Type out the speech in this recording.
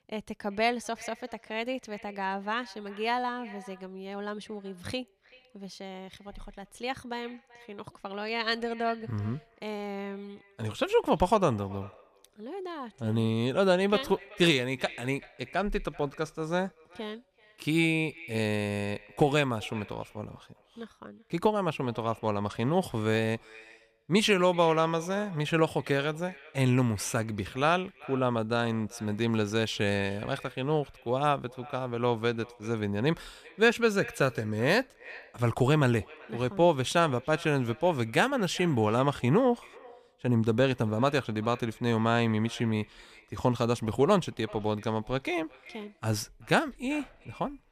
תקבל סוף סוף את הקרדיט ואת הגאווה שמגיע לה, וזה גם יהיה עולם שהוא רווחי, ושחברות יכולות להצליח בהם, חינוך כבר לא יהיה אנדרדוג. אני חושב שהוא כבר פחות אנדרדוג. אני לא יודעת. אני לא יודע, אני בזכות... תראי, אני הקמתי את הפודקאסט הזה. כן. כי אה, קורה משהו מטורף בעולם החינוך. נכון. כי קורה משהו מטורף בעולם החינוך, ומי שלא בעולם הזה, מי שלא חוקר את זה, אין לו מושג בכלל. כולם עדיין צמדים לזה שמערכת החינוך תקועה ותפוקה ולא עובדת וזה ועניינים, ויש בזה קצת אמת, אבל קורה מלא. נכון. קורה פה ושם, ופאט של ופה, וגם אנשים בעולם החינוך. שאני מדבר איתם, ואמרתי לך שדיברתי לפני יומיים עם מישהי מתיכון מי, חדש בחולון, שתהיה פה בעוד כמה פרקים, כן. אז גם היא, נכון?